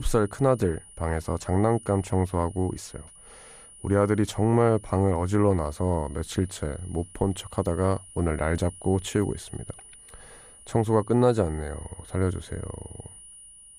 7살 큰아들 방에서 장난감 청소하고 있어요. 우리 아들이 정말 방을 어질러 놔서 며칠째 못본척 하다가 오늘 날 잡고 치우고 있습니다. 청소가 끝나지 않네요. 살려주세요.